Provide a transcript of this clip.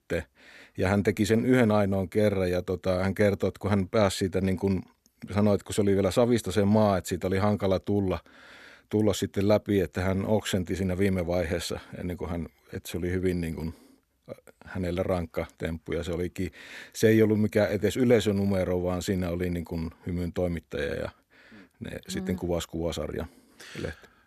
ja hän teki sen yhden ainoan kerran ja tota, hän kertoi, että kun hän pääsi siitä niin kuin, sanoi, että kun se oli vielä savista se maa, että siitä oli hankala tulla, tulla sitten läpi, että hän oksenti siinä viime vaiheessa ennen kuin hän, että se oli hyvin niin kuin, hänelle rankka temppu ja se, olikin, se ei ollut mikään etes numero vaan siinä oli niin hymyn toimittaja ja ne mm. sitten mm. kuvasi kuvasarja.